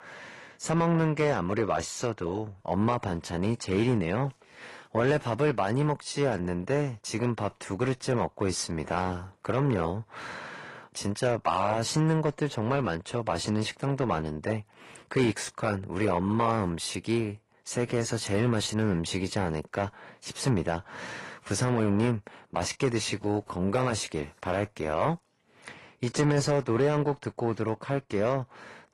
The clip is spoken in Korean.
사먹는 게 아무리 맛있어도 엄마 반찬이 제일이네요. 원래 밥을 많이 먹지 않는데, 지금 밥두 그릇째 먹고 있습니다. 그럼요. 진짜 맛있는 것들 정말 많죠? 맛있는 식당도 많은데, 그 익숙한 우리 엄마 음식이 세계에서 제일 맛있는 음식이지 않을까 싶습니다. 구삼오용님, 맛있게 드시고 건강하시길 바랄게요. 이쯤에서 노래 한곡 듣고 오도록 할게요.